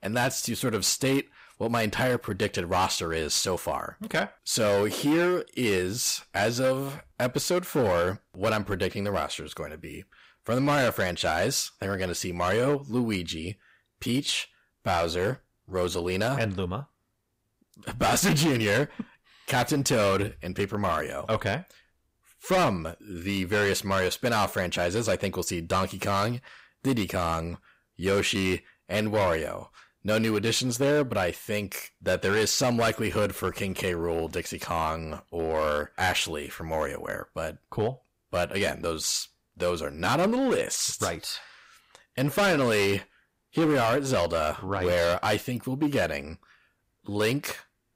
And that's to sort of state what my entire predicted roster is so far. Okay. So here is, as of episode four, what I'm predicting the roster is going to be. From the Mario franchise, I think we're going to see Mario, Luigi, Peach, Bowser, Rosalina. And Luma. Bowser Jr., Captain Toad, and Paper Mario. Okay. From the various Mario spin off franchises, I think we'll see Donkey Kong, Diddy Kong, Yoshi, and Wario. No new additions there, but I think that there is some likelihood for King K. Rool, Dixie Kong, or Ashley from Mario But Cool. But again, those. Those are not on the list. Right. And finally, here we are at Zelda, right. where I think we'll be getting Link,